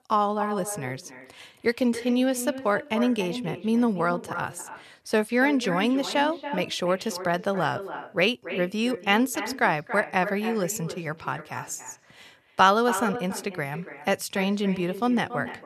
all our listeners. Your continuous support and engagement mean the world to us, so if you're enjoying the show, make sure to spread the love, rate, review, and subscribe wherever you listen to your podcasts. Follow us on Instagram at Strange and Beautiful Network